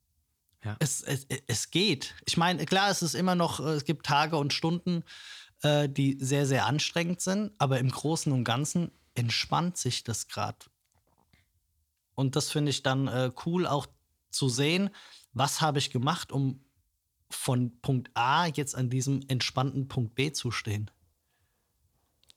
Ja. Es, es, es geht. Ich meine, klar, es ist immer noch, es gibt Tage und Stunden, die sehr, sehr anstrengend sind, aber im Großen und Ganzen entspannt sich das gerade. Und das finde ich dann äh, cool auch zu sehen, was habe ich gemacht, um von Punkt A jetzt an diesem entspannten Punkt B zu stehen.